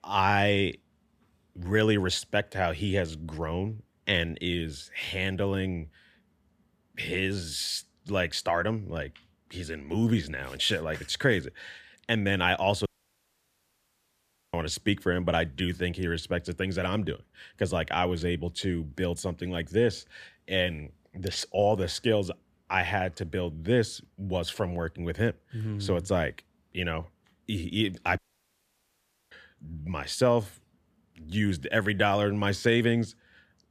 i really respect how he has grown and is handling his like stardom like he's in movies now and shit like it's crazy. And then I also don't want to speak for him but I do think he respects the things that I'm doing cuz like I was able to build something like this and this all the skills I had to build this was from working with him. Mm-hmm. So it's like, you know, he, he, I myself, used every dollar in my savings.